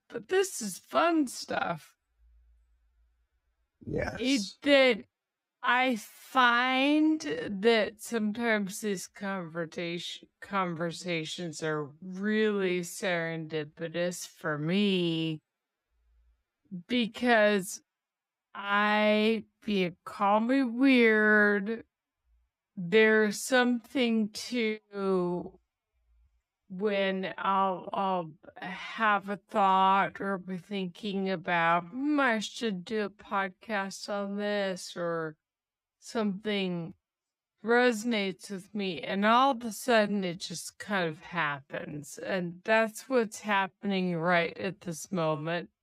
but this is fun stuff. Yes. It, that I find that sometimes these conversation conversations are really serendipitous for me because I be call me weird. There's something to when I'll, I'll have a thought or be thinking about. Hmm, I should do a podcast on this or something resonates with me, and all of a sudden it just kind of happens. And that's what's happening right at this moment